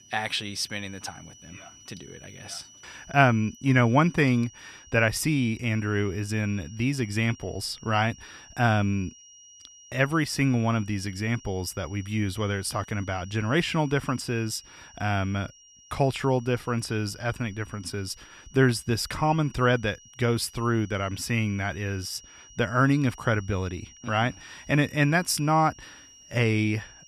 actually spending the time with them yeah. to do it. I guess yeah. um, you know one thing that I see Andrew is in these examples, right? Um, every single one of these examples that we've used, whether it's talking about generational differences, um, cultural differences, ethnic differences, there's this common thread that goes through that I'm seeing that is the earning of credibility, mm-hmm. right? And it, and that's not a